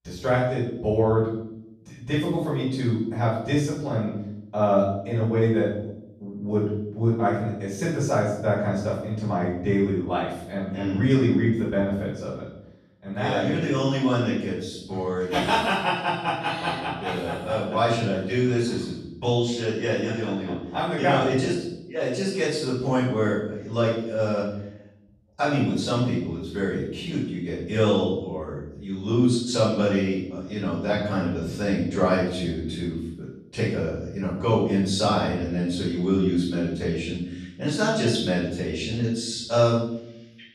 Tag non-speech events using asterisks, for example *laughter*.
distracted bored D- difficult for me to have discipline uh, in a way that would, would i can synthesize that kind of stuff into my daily life and, mm. and really reap the benefits of it and that yeah, you're think. the only one that gets bored. And *laughs* like, uh, uh, why should I do this? This is bullshit. Yeah. You're the only one. I'm the guy. You know, it just, yeah, it just gets to the point where like, uh, I mean, with some people it's very acute. You get ill or you lose somebody, uh, you know, that kind of a thing drives you to f- take a, you know, go inside. And then, so you will use meditation and it's not just meditation. It's, um,